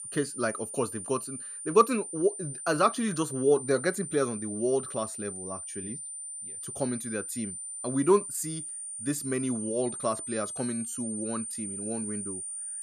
case like, of course, they've gotten they've gotten as actually just world, they're getting players on the world class level actually, yeah, to come into their team, and we don't see this many world class players coming to one team in one window,